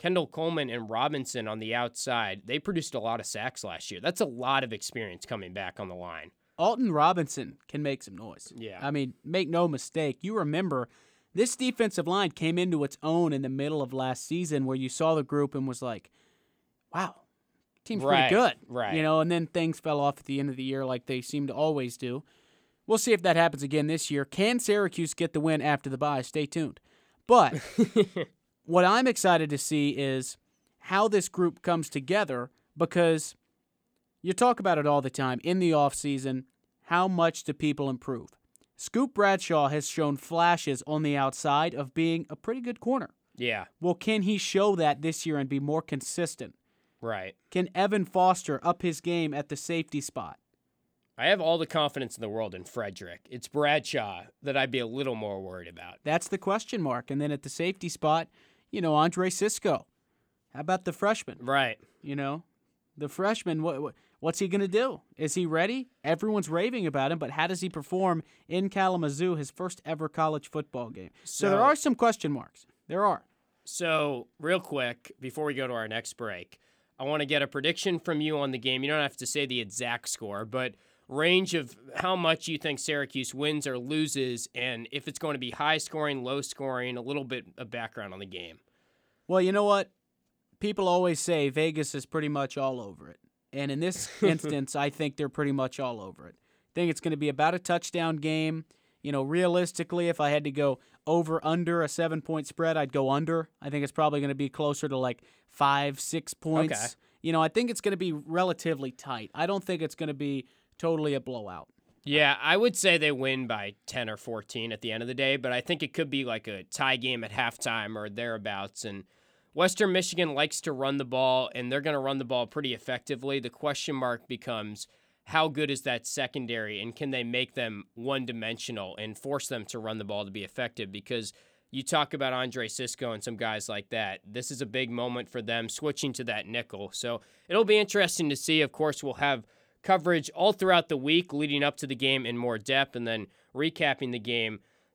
Kendall Coleman and Robinson on the outside, they produced a lot of sacks last year. That's a lot of experience coming back on the line. Alton Robinson can make some noise. Yeah. I mean, make no mistake. You remember this defensive line came into its own in the middle of last season where you saw the group and was like, wow, team's right, pretty good. Right. You know, and then things fell off at the end of the year like they seem to always do. We'll see if that happens again this year. Can Syracuse get the win after the bye? Stay tuned. But what I'm excited to see is how this group comes together because you talk about it all the time in the off offseason. How much do people improve? Scoop Bradshaw has shown flashes on the outside of being a pretty good corner. Yeah. Well, can he show that this year and be more consistent? Right. Can Evan Foster up his game at the safety spot? I have all the confidence in the world in Frederick. It's Bradshaw that I'd be a little more worried about. That's the question mark. And then at the safety spot, you know, Andre Sisco. How about the freshman? Right. You know, the freshman, what? what What's he going to do? Is he ready? Everyone's raving about him, but how does he perform in Kalamazoo, his first ever college football game? So there are some question marks. There are. So, real quick, before we go to our next break, I want to get a prediction from you on the game. You don't have to say the exact score, but range of how much you think Syracuse wins or loses, and if it's going to be high scoring, low scoring, a little bit of background on the game. Well, you know what? People always say Vegas is pretty much all over it. And in this instance, I think they're pretty much all over it. I think it's going to be about a touchdown game. You know, realistically, if I had to go over under a seven point spread, I'd go under. I think it's probably going to be closer to like five, six points. You know, I think it's going to be relatively tight. I don't think it's going to be totally a blowout. Yeah, I would say they win by 10 or 14 at the end of the day, but I think it could be like a tie game at halftime or thereabouts. And, western michigan likes to run the ball and they're going to run the ball pretty effectively the question mark becomes how good is that secondary and can they make them one-dimensional and force them to run the ball to be effective because you talk about andre sisco and some guys like that this is a big moment for them switching to that nickel so it'll be interesting to see of course we'll have coverage all throughout the week leading up to the game in more depth and then recapping the game